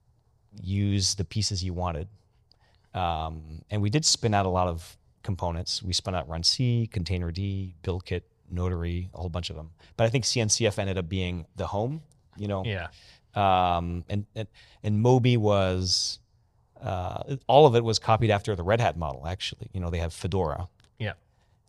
use the pieces you wanted um, and we did spin out a lot of components we spun out run c container d build notary a whole bunch of them but i think cncf ended up being the home you know yeah um, and and and Moby was uh, all of it was copied after the Red Hat model. Actually, you know they have Fedora, yeah,